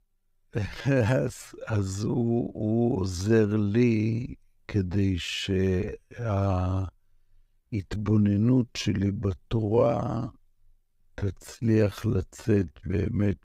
אז הוא עוזר לי כדי שההתבוננות שלי בתורה תצליח לצאת באמת